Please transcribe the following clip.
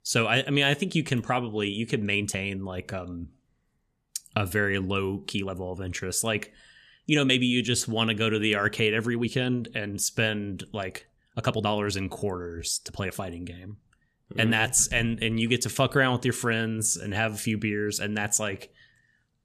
so i i mean i think you can probably you can maintain like um a very low key level of interest like you know maybe you just want to go to the arcade every weekend and spend like a couple dollars and quarters to play a fighting game. And that's and and you get to fuck around with your friends and have a few beers and that's like